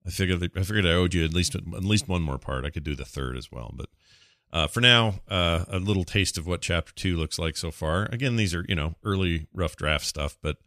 I figured I figured I owed you at least at least one more part. I could do the third as well, but uh for now, uh a little taste of what chapter 2 looks like so far. Again, these are, you know, early rough draft stuff, but